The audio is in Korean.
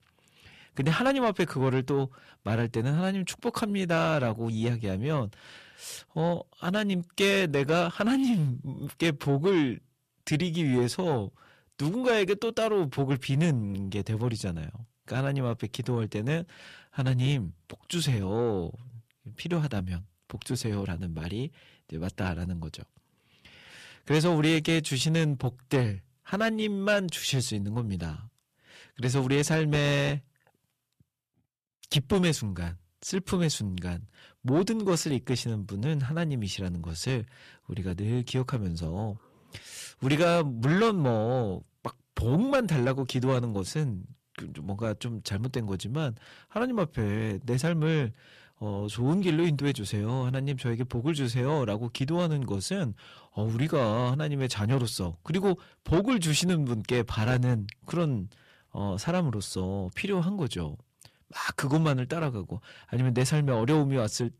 근데 하나님 앞에 그거를 또 말할 때는 하나님 축복합니다라고 이야기하면 어, 하나님께 내가 하나님께 복을 드리기 위해서 누군가에게 또 따로 복을 비는 게돼 버리잖아요. 그러니까 하나님 앞에 기도할 때는 하나님 복 주세요. 필요하다면, 복주세요. 라는 말이 맞다라는 거죠. 그래서 우리에게 주시는 복들, 하나님만 주실 수 있는 겁니다. 그래서 우리의 삶의 기쁨의 순간, 슬픔의 순간, 모든 것을 이끄시는 분은 하나님이시라는 것을 우리가 늘 기억하면서 우리가 물론 뭐, 막 복만 달라고 기도하는 것은 뭔가 좀 잘못된 거지만 하나님 앞에 내 삶을 어, 좋은 길로 인도해 주세요. 하나님 저에게 복을 주세요. 라고 기도하는 것은, 어, 우리가 하나님의 자녀로서, 그리고 복을 주시는 분께 바라는 그런, 어, 사람으로서 필요한 거죠. 막 그것만을 따라가고, 아니면 내 삶에 어려움이 왔을